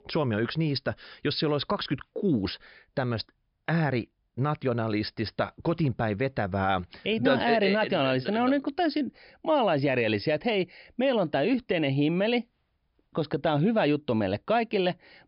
Suomi on yksi niistä. Jos siellä olisi 26 tämmöistä äärinationalistista, kotiinpäin vetävää. Ei ne ole no, ne on niin täysin maalaisjärjellisiä. Että hei, meillä on tämä yhteinen himmeli. Koska tämä on hyvä juttu meille kaikille.